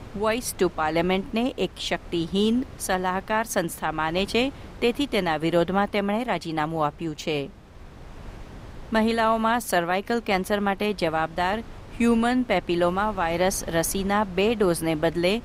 voice to પાર્લામેન્ટને એક શક્તિહીન સલાહકાર સંસ્થા માને છે તેથી તેના વિરોધમાં તેમણે રાજીનામું આપ્યું છે મહિલાઓમાં સર્વાઇકલ કેન્સર માટે જવાબદાર હ્યુમન પેપિલોમા વાયરસ રસીના બે ડોઝને બદલે